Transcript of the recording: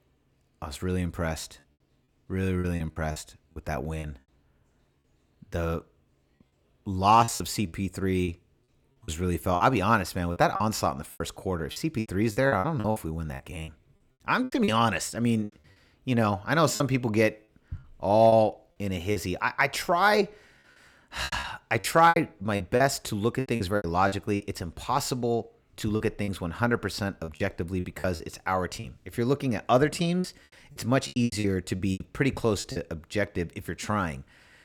I was really impressed, really, really impressed with that win. The loss of CP3 was really felt. I'll be honest, man. With that onslaught in the first quarter, if CP3 is there, I don't know if we win that game. I'm just gonna be honest. I mean, you know, I know some people get all in a hizzy. I, I try, I try my best to look at things very logically. It's impossible. To look at things 100% objectively because it's our team. If you're looking at other teams, it's much easier to be pretty close to objective. If you're trying,